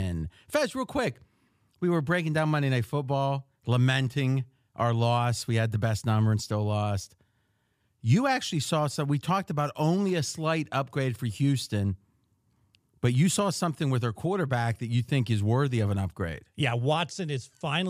Feds, real quick, we were breaking down Monday Night Football, lamenting our loss. We had the best number and still lost. You actually saw some. We talked about only a slight upgrade for Houston, but you saw something with our quarterback that you think is worthy of an upgrade. Yeah, Watson is